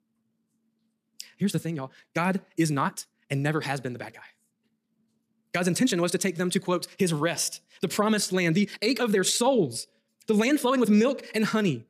Here's the thing y'all, God is not and never has been the bad guy. God's intention was to take them to quote his rest, the promised land, the ache of their souls, the land flowing with milk and honey.